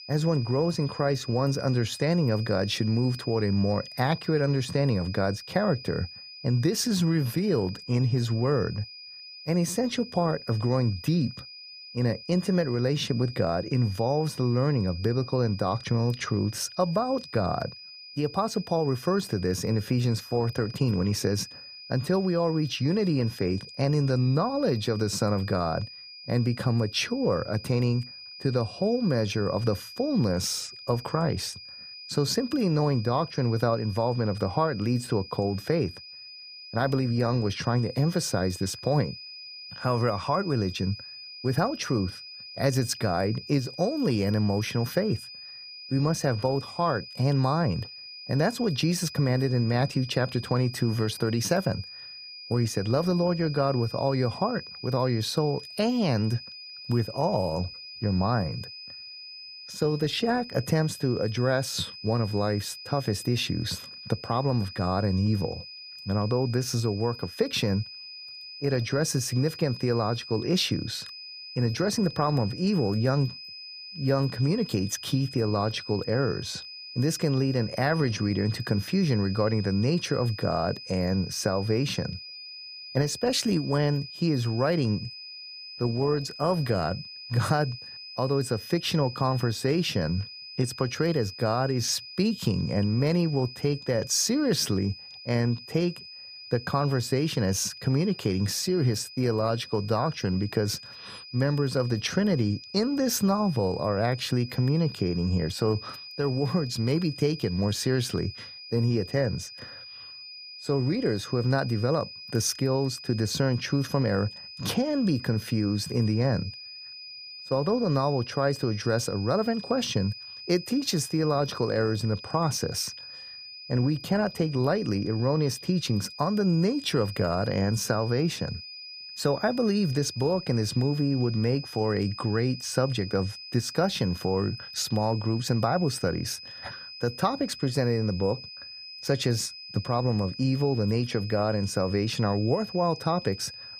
As one grows in Christ, one's understanding of God should move toward a more accurate understanding of God's character, and this is revealed in His Word. An essential part of growing deep. In an intimate relationship with God involves the learning of biblical and doctrinal truths about God. The Apostle Paul refers to this in Ephesians four thirteen, when he says, until we all reach unity in faith and in the knowledge of the Son of God, and become mature, attaining to the whole measure of the fullness of Christ. So simply knowing doctrine without involvement of the heart leads to a cold faith. And I believe Young was trying to emphasize this point. However, a heart religion. Without truth as its guide, is only an emotional faith. We must have both heart and mind, and that's what Jesus commanded in Matthew chapter 22 verse 37, where he said, "Love the Lord your God with all your heart, with all your soul, and with all your mind." So The Shack attempts to address one of life's toughest issues, the problem of God and evil. And although this is a work of fiction, it addresses significant theological issues. In addressing the problem of evil young young communicates key theological errors and this can lead an average reader into confusion regarding the nature of God and salvation and especially when he is writing the words of God God although it's a fictional conversation, it's portrayed as God is speaking, and many will take that seriously and take the conversation is communicating serious theological doctrine because members of the Trinity in this novel are actually communicating here. So their words may be taken more seriously than he attends. So, readers who have not developed the skills to discern truth from error can be confused in the end. So, although the novel tries to address a relevant question, it teaches theological errors in the process. And we cannot take lightly erroneous teachings on the nature of God and salvation. So, I believe this book and this movie would make for a great subject of discussion for small groups and Bible studies. The topics presented in the book, such as the problem of evil, the nature of God, and salvation, are worthwhile topics